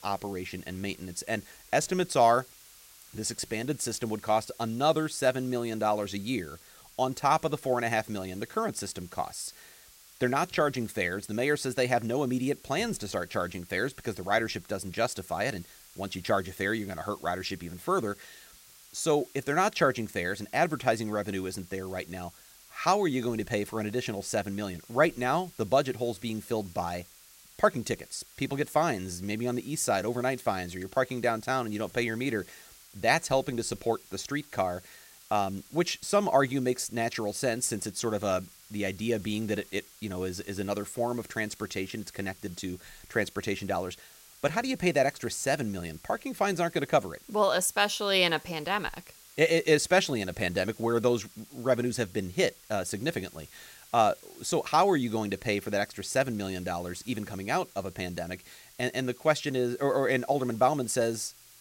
operation and maintenance? And estimates are. This expanded system would cost another seven million dollars a year on top of the four and a half million the current system costs. They're not charging fares. The mayor says they have no immediate plans to start charging fares because the ridership doesn't justify it, and once you charge a fare, you're gonna hurt ridership even further. So if they're not charging fares and advertising revenue isn't there right now, how are you going to pay for an additional seven million? Right now, the budget hole's being filled by parking tickets. People get fines, maybe on the east side, overnight fines, or you're parking downtown and you don't pay your meter. That's helping to support the streetcar, um, which some argue makes natural sense since it's sort of a the idea being that it, it you know is, is another form of transportation it's connected to transportation dollars. But how do you pay that extra seven million parking fines aren't going to cover it? Well, especially in a pandemic I, I, especially in a pandemic where those revenues have been hit uh, significantly. Uh, so how are you going to pay for that extra seven million dollars even coming out of a pandemic and, and the question is or, or and Alderman Bauman says,